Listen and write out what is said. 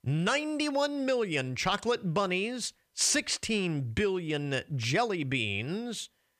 91 million chocolate bunnies, 16 billion jelly beans.